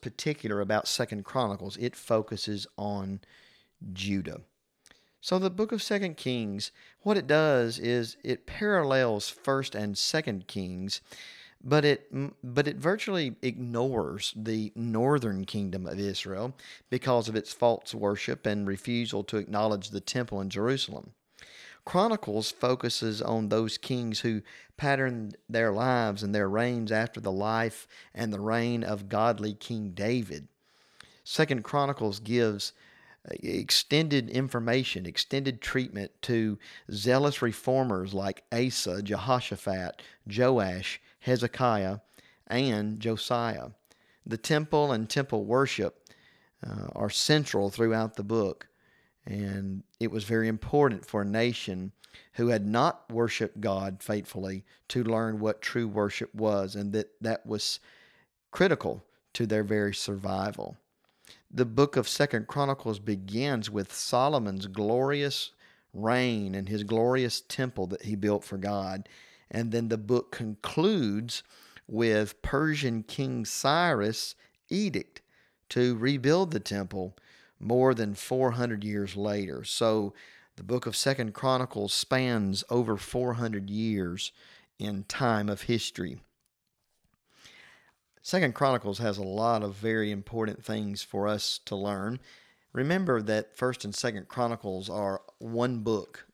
particular about 2nd Chronicles, it focuses on Judah. So the book of 2nd Kings what it does is it parallels 1st and 2nd Kings but it but it virtually ignores the northern kingdom of Israel because of its false worship and refusal to acknowledge the temple in Jerusalem. Chronicles focuses on those kings who patterned their lives and their reigns after the life and the reign of godly king David. 2nd Chronicles gives Extended information, extended treatment to zealous reformers like Asa, Jehoshaphat, Joash, Hezekiah, and Josiah. The temple and temple worship uh, are central throughout the book, and it was very important for a nation who had not worshiped God faithfully to learn what true worship was and that that was critical to their very survival. The book of 2nd Chronicles begins with Solomon's glorious reign and his glorious temple that he built for God, and then the book concludes with Persian King Cyrus' edict to rebuild the temple more than 400 years later. So the book of 2nd Chronicles spans over 400 years in time of history. 2nd chronicles has a lot of very important things for us to learn remember that 1st and 2nd chronicles are one book